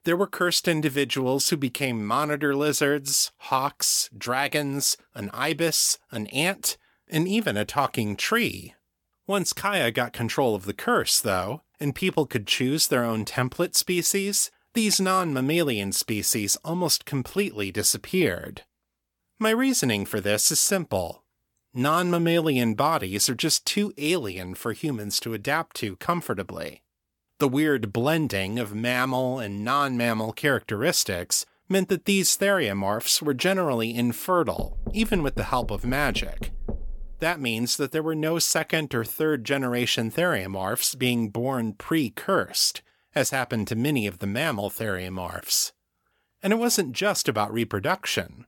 there were cursed individuals who became monitor lizards, hawks, dragons, an ibis, an ant, and even a talking tree once kaya got control of the curse though and people could choose their own template species these non-mammalian species almost completely disappeared my reasoning for this is simple non-mammalian bodies are just too alien for humans to adapt to comfortably the weird blending of mammal and non-mammal characteristics meant that these theriomorphs were generally infertile even with the help of magic that means that there were no second or third generation theriomorphs being born precursed, as happened to many of the mammal theriomorphs. And it wasn't just about reproduction.